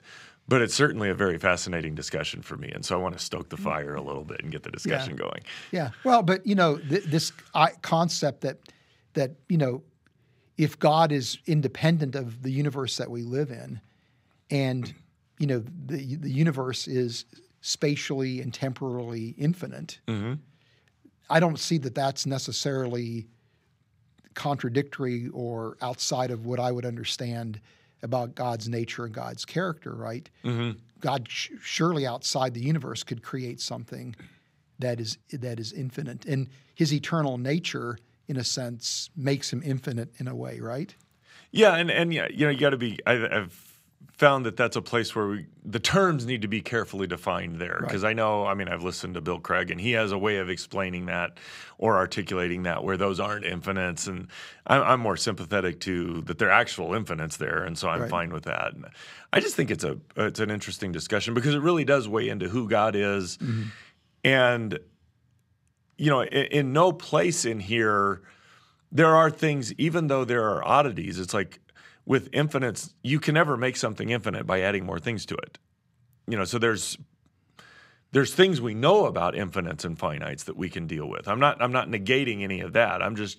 but it's certainly a very fascinating discussion for me, and so I want to stoke the fire a little bit and get the discussion yeah. going. Yeah. Well, but you know, th- this concept that that you know, if God is independent of the universe that we live in, and you know, the the universe is spatially and temporally infinite. Mm-hmm. I don't see that that's necessarily contradictory or outside of what I would understand about God's nature and God's character, right? Mm-hmm. God sh- surely outside the universe could create something that is that is infinite, and His eternal nature, in a sense, makes Him infinite in a way, right? Yeah, and, and you know, you got to be. I, I've Found that that's a place where we, the terms need to be carefully defined there. Because right. I know, I mean, I've listened to Bill Craig and he has a way of explaining that or articulating that where those aren't infinites. And I'm, I'm more sympathetic to that, they're actual infinites there. And so I'm right. fine with that. And I just think it's, a, it's an interesting discussion because it really does weigh into who God is. Mm-hmm. And, you know, in, in no place in here, there are things, even though there are oddities, it's like, with infinites, you can never make something infinite by adding more things to it. You know, so there's, there's things we know about infinites and finites that we can deal with. I'm not, I'm not negating any of that. I'm just